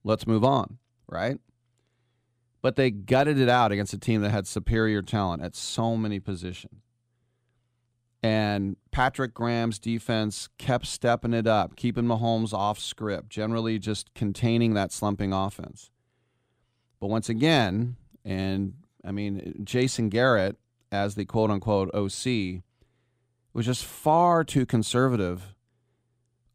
Let's move on, right? But they gutted it out against a team that had superior talent at so many positions. And Patrick Graham's defense kept stepping it up, keeping Mahomes off script, generally just containing that slumping offense. But once again, and I mean Jason Garrett as the quote unquote OC was just far too conservative